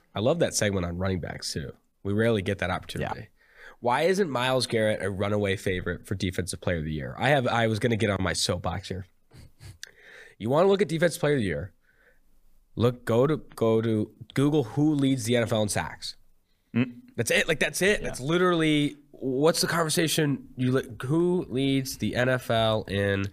I love that segment on running backs too. We rarely get that opportunity. Yeah. Why isn't Miles Garrett a runaway favorite for defensive player of the year? I have I was gonna get on my soapbox here. you want to look at defensive player of the year. Look, go to go to Google. Who leads the NFL in sacks? Mm. That's it. Like that's it. Yeah. That's literally what's the conversation? You look li- who leads the NFL in